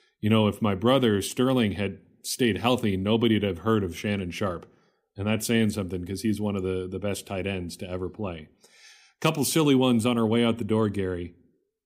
you know, if my brother, Sterling, had. Stayed healthy. Nobody'd have heard of Shannon Sharp, and that's saying something because he's one of the the best tight ends to ever play. a Couple silly ones on our way out the door, Gary.